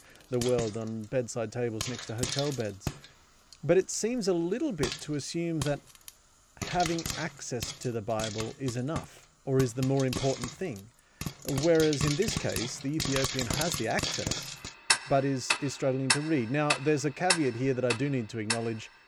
the world on bedside tables next to hotel beds. But it seems a little bit to assume that having access to the Bible is enough or is the more important thing. Whereas in this case, the Ethiopian has the access but is, is struggling to read. Now, there's a caveat here that I do need to acknowledge.